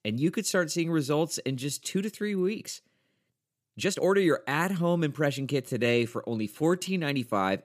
and you could start seeing results in just two to three weeks. Just order your at home impression kit today for only